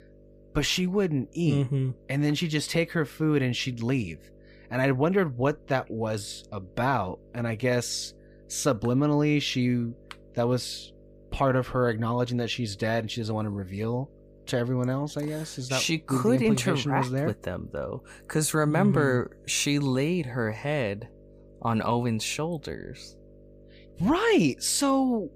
but she wouldn't eat. Mm-hmm. And then she'd just take her food and she'd leave. And I wondered what that was about. And I guess subliminally, she, that was. Part of her acknowledging that she's dead and she doesn't want to reveal to everyone else. I guess Is that she could the interact was there? with them though, because remember mm-hmm. she laid her head on Owen's shoulders. Right. So,